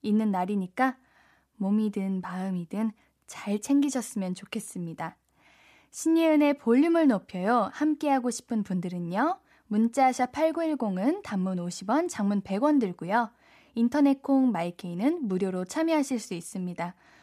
있는 날이니까, 몸이든 마음이든 잘 챙기셨으면 좋겠습니다. 신예은의 볼륨을 높여요. 함께하고 싶은 분들은요. 문자샵 8910은 단문 50원, 장문 100원 들고요. 인터넷 콩 마이케이는 무료로 참여하실 수 있습니다.